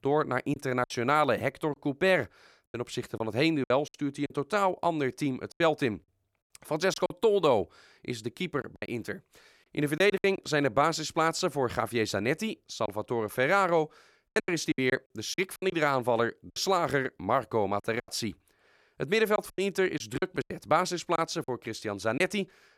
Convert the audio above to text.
door naar internationale Hector Couper. Ten opzichte van het duel stuurt hij een totaal ander team het veld in. Francesco Toldo is de keeper bij Inter. In de verdediging zijn de basisplaatsen voor Javier Zanetti, Salvatore Ferraro. En daar is hij weer de schrik van iedere aanvaller, de slager Marco Materazzi. Het middenveld van Inter is druk bezet. Basisplaatsen voor Christian Zanetti,